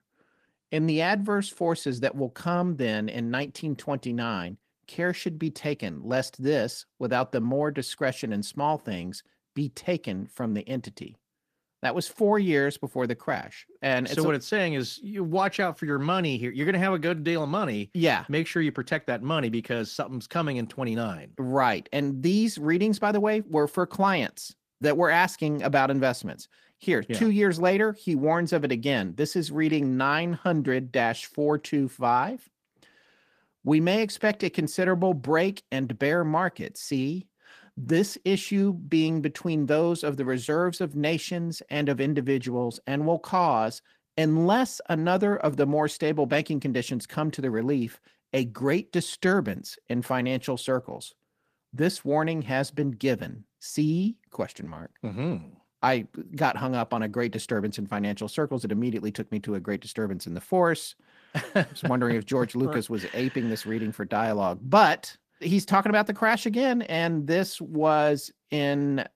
In the adverse forces that will come then in 1929, care should be taken lest this, without the more discretion in small things, be taken from the entity. That was four years before the crash. And it's so, what a, it's saying is, you watch out for your money here. You're going to have a good deal of money. Yeah. Make sure you protect that money because something's coming in 29. Right. And these readings, by the way, were for clients that were asking about investments here yeah. two years later he warns of it again this is reading nine hundred four two five we may expect a considerable break and bear market see this issue being between those of the reserves of nations and of individuals and will cause unless another of the more stable banking conditions come to the relief a great disturbance in financial circles this warning has been given see question mark. mm-hmm. I got hung up on a great disturbance in financial circles. It immediately took me to a great disturbance in the Force. I was wondering if George Lucas was aping this reading for dialogue, but he's talking about the crash again. And this was in uh,